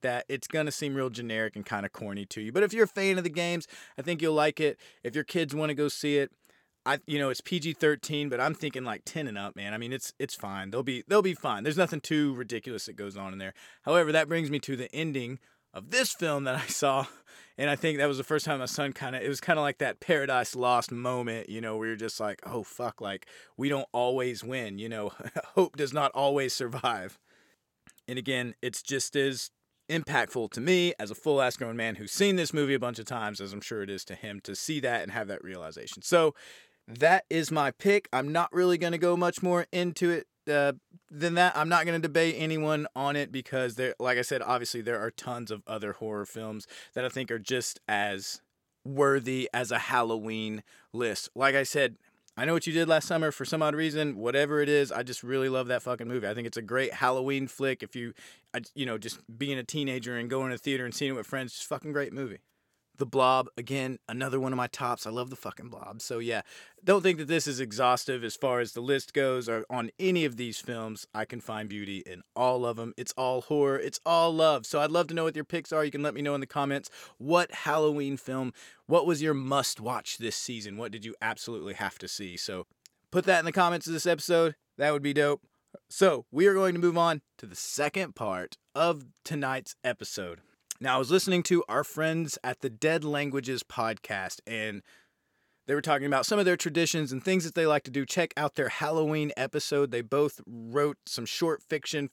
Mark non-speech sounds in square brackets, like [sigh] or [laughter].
that, it's going to seem real generic and kind of corny to you. But if you're a fan of the games, I think you'll like it. If your kids want to go see it, I, you know it's PG 13, but I'm thinking like 10 and up, man. I mean it's it's fine. They'll be they'll be fine. There's nothing too ridiculous that goes on in there. However, that brings me to the ending of this film that I saw. And I think that was the first time my son kind of it was kind of like that paradise lost moment, you know, where you're just like, oh fuck, like we don't always win, you know. [laughs] Hope does not always survive. And again, it's just as impactful to me as a full-ass grown man who's seen this movie a bunch of times as I'm sure it is to him to see that and have that realization. So that is my pick. I'm not really going to go much more into it uh, than that. I'm not going to debate anyone on it because, there, like I said, obviously, there are tons of other horror films that I think are just as worthy as a Halloween list. Like I said, I know what you did last summer for some odd reason, whatever it is. I just really love that fucking movie. I think it's a great Halloween flick. If you, you know, just being a teenager and going to the theater and seeing it with friends, just fucking great movie the blob again another one of my tops i love the fucking blob so yeah don't think that this is exhaustive as far as the list goes or on any of these films i can find beauty in all of them it's all horror it's all love so i'd love to know what your picks are you can let me know in the comments what halloween film what was your must watch this season what did you absolutely have to see so put that in the comments of this episode that would be dope so we are going to move on to the second part of tonight's episode now, I was listening to our friends at the Dead Languages podcast, and they were talking about some of their traditions and things that they like to do. Check out their Halloween episode. They both wrote some short fiction